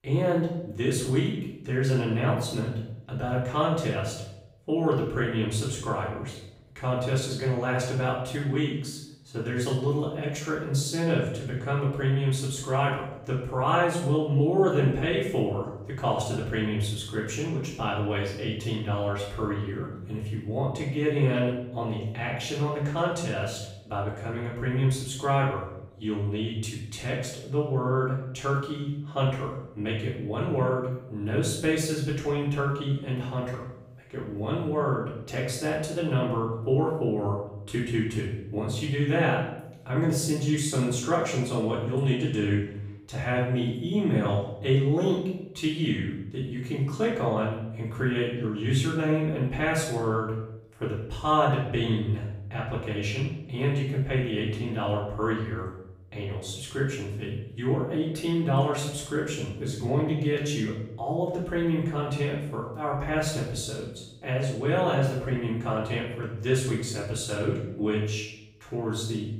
And this week, there's an announcement. About a contest for the premium subscribers. The contest is gonna last about two weeks, so there's a little extra incentive to become a premium subscriber. The prize will more than pay for the cost of the premium subscription, which by the way is $18 per year. And if you want to get in on the action on the contest by becoming a premium subscriber, You'll need to text the word turkey hunter. Make it one word, no spaces between turkey and hunter. Make it one word. Text that to the number 44222. Once you do that, I'm going to send you some instructions on what you'll need to do to have me email a link to you that you can click on and create your username and password for the Podbean application. And you can pay the $18 per year. Annual subscription fee. Your $18 subscription is going to get you all of the premium content for our past episodes, as well as the premium content for this week's episode, which towards the